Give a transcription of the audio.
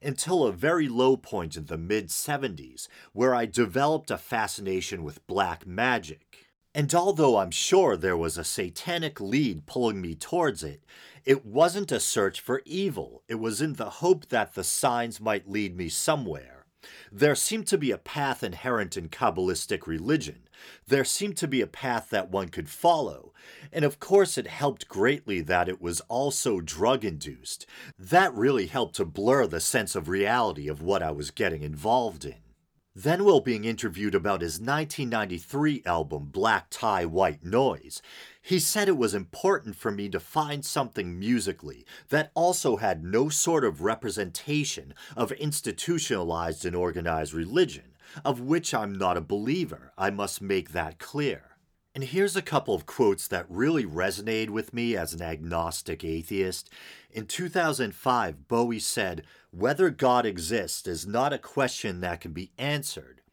until a very low point in the mid 70s, where I developed a fascination with black magic. And although I'm sure there was a satanic lead pulling me towards it, it wasn't a search for evil, it was in the hope that the signs might lead me somewhere. There seemed to be a path inherent in Kabbalistic religion, there seemed to be a path that one could follow, and of course it helped greatly that it was also drug induced. That really helped to blur the sense of reality of what I was getting involved in. Then, while well, being interviewed about his 1993 album Black Tie, White Noise, he said it was important for me to find something musically that also had no sort of representation of institutionalized and organized religion, of which I'm not a believer, I must make that clear and here's a couple of quotes that really resonated with me as an agnostic atheist in 2005 bowie said whether god exists is not a question that can be answered